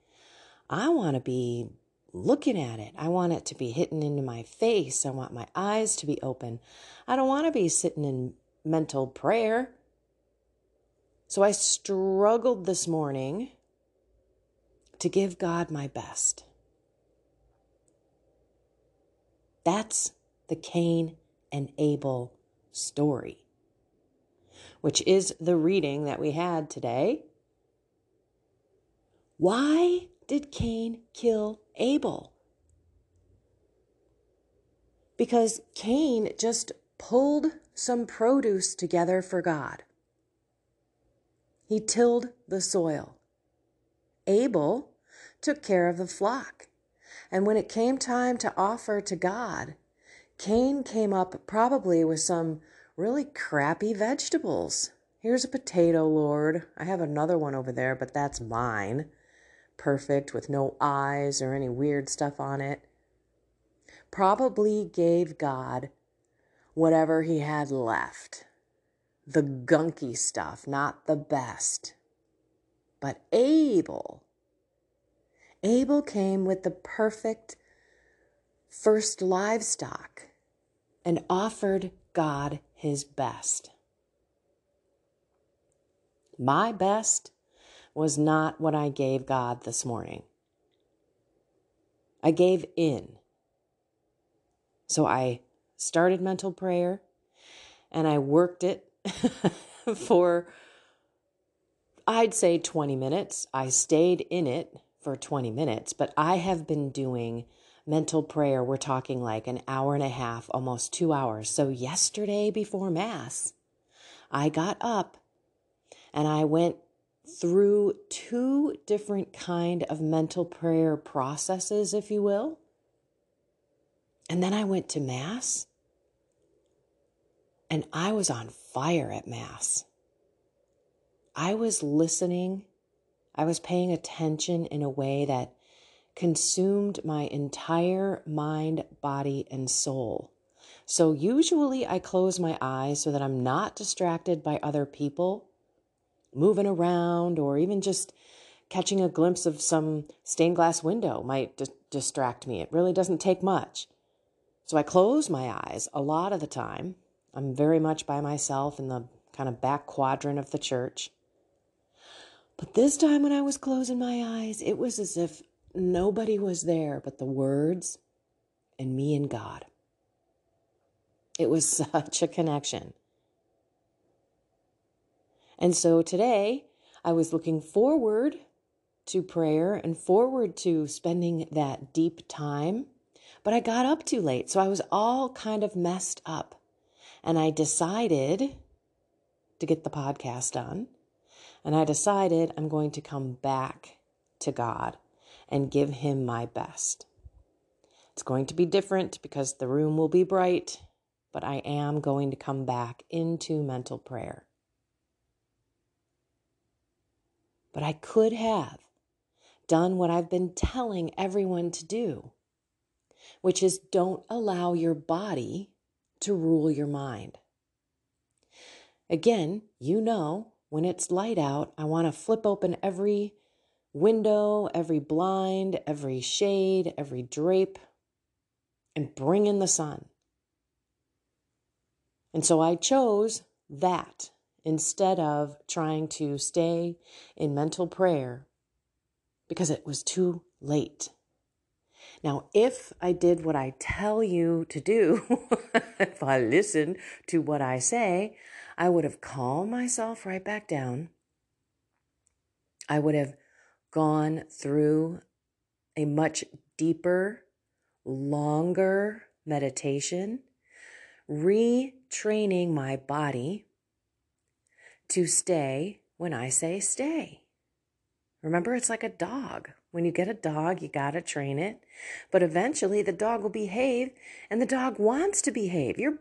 i want to be looking at it i want it to be hitting into my face i want my eyes to be open i don't want to be sitting in mental prayer so i struggled this morning to give god my best that's the cain and abel Story, which is the reading that we had today. Why did Cain kill Abel? Because Cain just pulled some produce together for God, he tilled the soil. Abel took care of the flock, and when it came time to offer to God, Cain came up probably with some really crappy vegetables. Here's a potato, Lord. I have another one over there, but that's mine. Perfect with no eyes or any weird stuff on it. Probably gave God whatever he had left. The gunky stuff, not the best. But Abel. Abel came with the perfect first livestock and offered god his best my best was not what i gave god this morning i gave in so i started mental prayer and i worked it for i'd say 20 minutes i stayed in it for 20 minutes but i have been doing mental prayer we're talking like an hour and a half almost 2 hours so yesterday before mass i got up and i went through two different kind of mental prayer processes if you will and then i went to mass and i was on fire at mass i was listening i was paying attention in a way that Consumed my entire mind, body, and soul. So, usually I close my eyes so that I'm not distracted by other people moving around or even just catching a glimpse of some stained glass window might d- distract me. It really doesn't take much. So, I close my eyes a lot of the time. I'm very much by myself in the kind of back quadrant of the church. But this time when I was closing my eyes, it was as if. Nobody was there but the words and me and God. It was such a connection. And so today I was looking forward to prayer and forward to spending that deep time, but I got up too late. So I was all kind of messed up. And I decided to get the podcast done. And I decided I'm going to come back to God. And give him my best. It's going to be different because the room will be bright, but I am going to come back into mental prayer. But I could have done what I've been telling everyone to do, which is don't allow your body to rule your mind. Again, you know, when it's light out, I want to flip open every Window, every blind, every shade, every drape, and bring in the sun. And so I chose that instead of trying to stay in mental prayer because it was too late. Now, if I did what I tell you to do, if I listened to what I say, I would have calmed myself right back down. I would have Gone through a much deeper, longer meditation, retraining my body to stay when I say stay. Remember, it's like a dog. When you get a dog, you got to train it. But eventually, the dog will behave and the dog wants to behave. Your